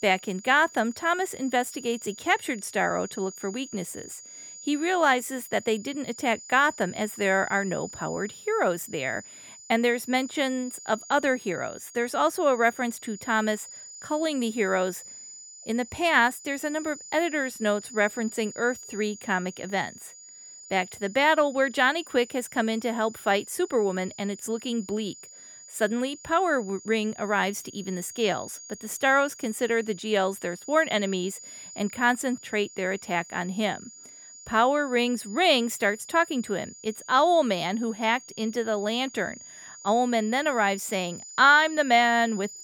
Back in Gotham, Thomas investigates a captured Starro to look for weaknesses. He realizes that they didn't attack Gotham as there are no powered heroes there, and there's mentions of other heroes. There's also a reference to Thomas culling the heroes. In the past, there's a number of editor's notes referencing Earth 3 comic events. Back to the battle where Johnny Quick has come in to help fight Superwoman and it's looking bleak. Suddenly Power Ring arrives to even the scales, but the Starro's consider the GLs their sworn enemies and concentrate their attack on him. Power Ring's ring starts talking to him. It's Owlman who hacked into the Lantern. Owlman then arrives saying, "I'm the man with